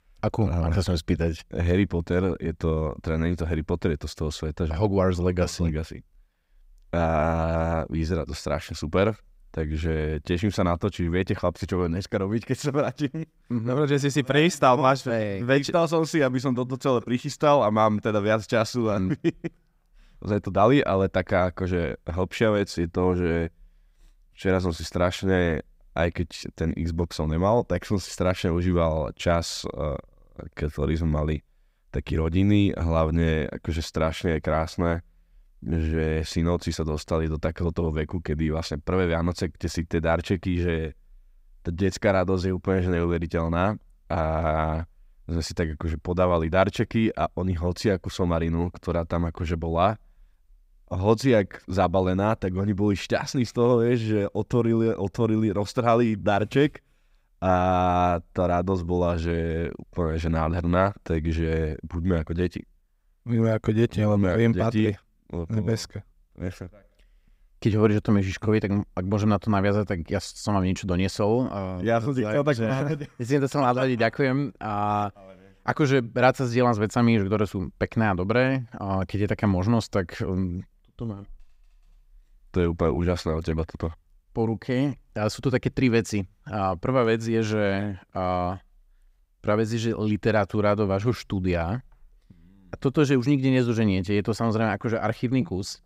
Akú? Mám sa som spýtať. Harry Potter, je to, teda nie je to Harry Potter, je to z toho sveta. Hogwarts Legacy. Hogwarts Legacy. A vyzerá to strašne super. Takže teším sa na to, či viete chlapci, čo budem dneska robiť, keď sa vrátim. Dobre, že si si pristal. Večtal som si, aby som toto celé prichystal a mám teda viac času. Vlastne a... to dali, ale taká akože hĺbšia vec je to, že včera som si strašne, aj keď ten Xbox som nemal, tak som si strašne užíval čas, ktorý sme mali taký rodiny, hlavne akože strašne krásne že synovci sa dostali do takéhoto veku, kedy vlastne prvé Vianoce, kde si tie darčeky, že tá detská radosť je úplne že neuveriteľná a sme si tak akože podávali darčeky a oni hoci ako somarinu, ktorá tam akože bola, hoci ak zabalená, tak oni boli šťastní z toho, vieš, že otvorili, otvorili, roztrhali darček a tá radosť bola, že úplne že nádherná, takže buďme ako deti. Buďme ako deti, ale viem, empatie. Nebezka. Keď hovoríš o tom Ježiškovi, tak ak môžem na to naviazať, tak ja som vám niečo doniesol. ja som to si ja, som to ďakujem. A akože rád sa sdielam s vecami, ktoré sú pekné a dobré. A keď je taká možnosť, tak... to je úplne úžasné od teba toto. Po ruke. sú tu také tri veci. A prvá vec je, že... Vec je, že literatúra do vášho štúdia, a toto, že už nikde nezoženiete, je to samozrejme akože archívny kus.